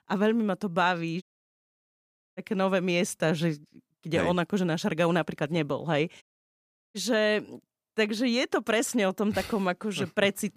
a veľmi ma to baví, také nové miesta, že kde hej. on akože na šargau napríklad nebol. Hej. Takže, takže je to presne o tom takom akože